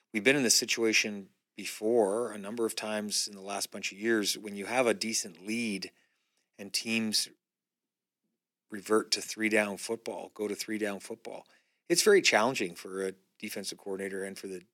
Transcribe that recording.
we've been in this situation before a number of times in the last bunch of years. When you have a decent lead and teams revert to three down football, go to three down football. It's very challenging for a defensive coordinator and for